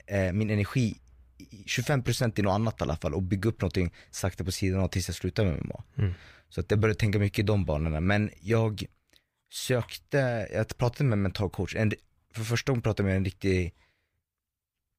min energi, 25% i något annat i alla fall och bygga upp någonting sakta på och tills jag slutar med mig. Mm. Så att jag började tänka mycket i de banorna. Men jag, sökte, jag pratade med en mental coach, en, för första gången pratade jag med en riktig